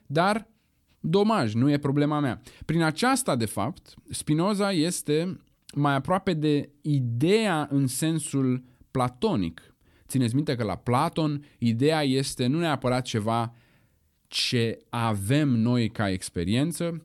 dar domaj nu e problema mea. Prin aceasta de fapt, Spinoza este mai aproape de ideea în sensul platonic. Țineți minte că la Platon, ideea este nu neapărat ceva ce avem noi ca experiență,